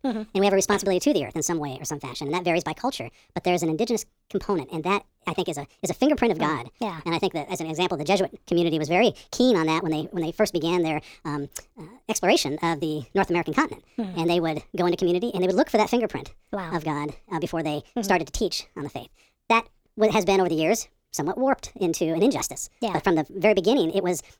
and we have a responsibility to the earth in some way or some fashion, and that varies by culture. But there is an indigenous component, and that I think is a is a fingerprint of God. Mm-hmm. Yeah, and I think that as an example, the Jesuit community was very keen on that when they when they first began their um, uh, exploration of the North American continent, mm-hmm. and they would go into community and they would look for that fingerprint wow. of God. Uh, before they mm-hmm. started to teach on the faith, that w- has been over the years somewhat warped into an injustice. Yeah. But from the very beginning, it was